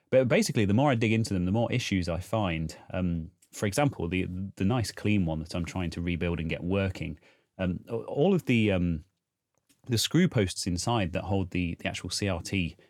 but uh, basically the more I dig into them the more issues I find. Um, for example, the the nice clean one that I'm trying to rebuild and get working. Um, all of the um the screw posts inside that hold the the actual CRT